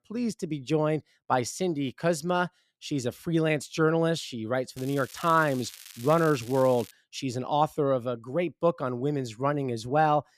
pleased to be joined by Cindy Kuzma. She's a freelance journalist, she writes for the New York Times runner's world she's an author of a great book on women's running as well